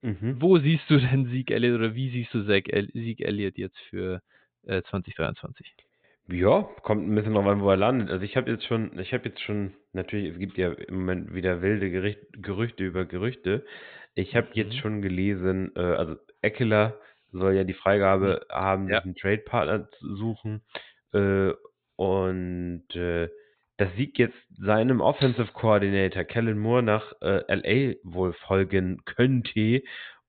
Wo siehst du denn Sieg, Elliot, oder wie siehst du El- Sieg Elliot jetzt für äh, 2023? Ja, kommt ein bisschen noch an, wo er landet. Also, ich habe jetzt schon, ich habe jetzt schon, natürlich, es gibt ja im Moment wieder wilde Gericht, Gerüchte über Gerüchte. Ich habe mhm. jetzt schon gelesen, also, Eckler soll ja die Freigabe ja. haben, ja. diesen Trade Partner zu suchen. Und das Sieg jetzt seinem Offensive Coordinator, Kellen Moore, nach L.A. wohl folgen könnte.